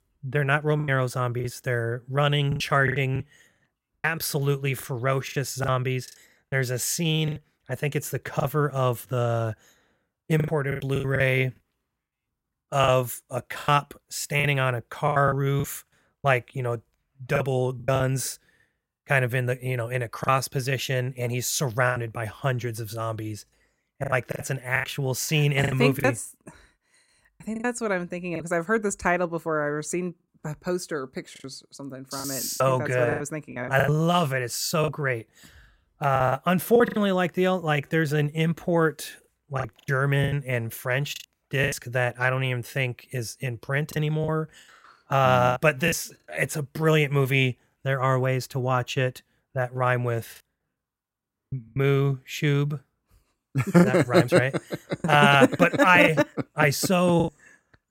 they're not Romero zombies. They're running, charging absolutely ferocious zombies. There's a scene, I think it's the cover of the imported blu-ray of a cop standing on a car roof like you know double guns kind of in the you know in a cross position and he's surrounded by hundreds of zombies and like that's an actual scene in I the think movie that's, i think that's what i'm thinking of because i've heard this title before i've seen a poster or pictures or something from it so, so that's good. what i was thinking of i love it it's so great uh unfortunately like the like there's an import like german and french disc that i don't even think is in print anymore uh, um, but this it's a brilliant movie there are ways to watch it that rhyme with moo shub." that rhymes right uh, but i I so